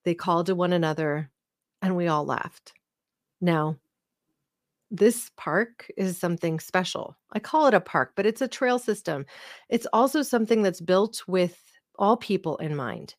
They called to one another, and we all laughed. Now, this park is something special. I call it a park, but it's a trail system. It's also something that's built with all people in mind.